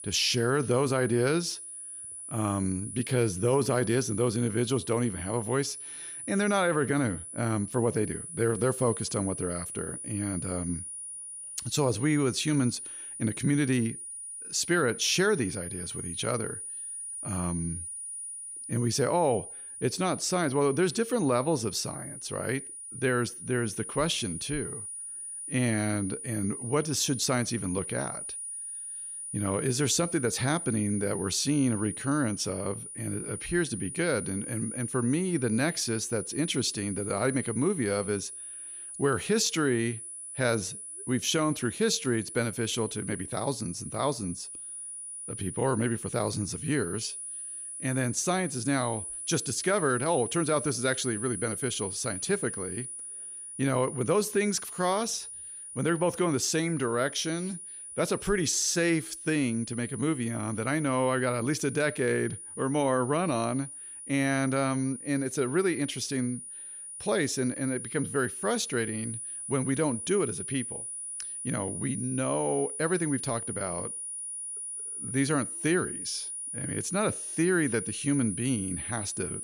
to share those ideas um, because those ideas and those individuals don't even have a voice, and they're not ever gonna um, for what they do. they're they're focused on what they're after and um, so as we as humans in a community spirit share these ideas with each other, um, and we say, oh, it's not science. Well, there's different levels of science, right? There's, there's the question too, and and what does, should science even look at? You know, is there something that's happening that we're seeing a recurrence of, and it appears to be good? And, and and for me, the nexus that's interesting that I make a movie of is where history has we've shown through history it's beneficial to maybe thousands and thousands of people, or maybe for thousands of years. And then science has now just discovered oh, it turns out this is actually really beneficial scientifically. You know, when those things cross, when they're both going the same direction, that's a pretty safe thing to make a movie on that I know I got at least a decade or more run on. And, um, and it's a really interesting place. And, and it becomes very frustrating when we don't do it as a people. You know, we know everything we've talked about, these aren't theories. I mean, it's not a theory that the human being has to